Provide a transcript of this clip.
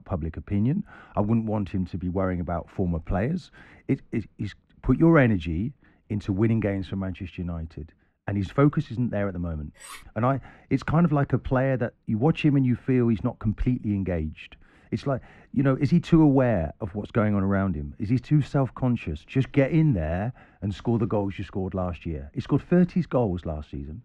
public opinion i wouldn't want him to be worrying about former players he's it, it, put your energy into winning games for manchester united and his focus isn't there at the moment and I, it's kind of like a player that you watch him and you feel he's not completely engaged. It's like, you know, is he too aware of what's going on around him? Is he too self conscious? Just get in there and score the goals you scored last year. He scored 30 goals last season.